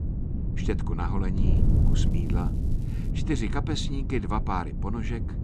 štětku na holení, kus mídla, čtyři kapesníky, dva páry ponožek